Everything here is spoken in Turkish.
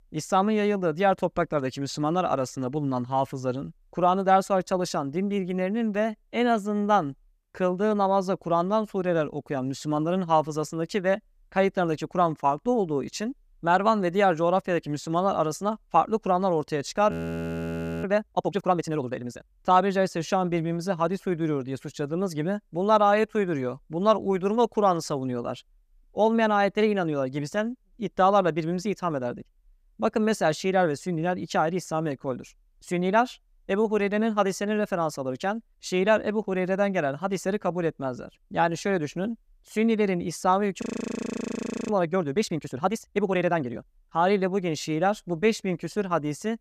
İslam'ın yayıldığı diğer topraklardaki Müslümanlar arasında bulunan hafızların, Kur'an'ı ders olarak çalışan din bilginlerinin ve en azından kıldığı namazda Kur'an'dan sureler okuyan Müslümanların hafızasındaki ve kayıtlarındaki Kur'an farklı olduğu için Mervan ve diğer coğrafyadaki Müslümanlar arasında farklı Kur'anlar ortaya çıkar ve apokrif Kur'an metinleri olurdu elimizde. Tabiri caizse şu an birbirimizi hadis uyduruyor diye suçladığımız gibi bunlar ayet uyduruyor, bunlar uydurma Kur'an'ı savunuyorlar, olmayan ayetlere inanıyorlar gibisen iddialarla birbirimizi itham ederdik. Bakın mesela Şiiler ve Sünniler iki ayrı İslami ekoldür. Sünniler Ebu Hureyre'nin hadislerini referans alırken Şiiler Ebu Hureyre'den gelen hadisleri kabul etmezler. Yani şöyle düşünün, Sünnilerin İslami hüküm olarak gördüğü 5000 küsür hadis Ebu Hureyre'den geliyor. Haliyle bugün Şiiler bu 5000 küsür hadisi